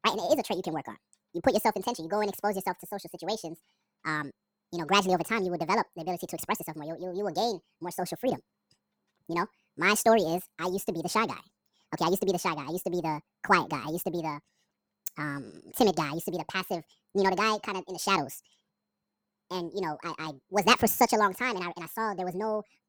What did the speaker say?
right and it is a trait you can work on you put yourself in tension you go and expose yourself to social situations um you know gradually over time you will develop the ability to express yourself more you you'll, you will gain more social freedom you know my story is i used to be the shy guy Okay, I used to be the shy guy. I used to be the quiet guy. I used to be the um timid guy. I used to be the passive, you know the guy kind of in the shadows. and you know i I was that for such a long time and i and I saw there was no.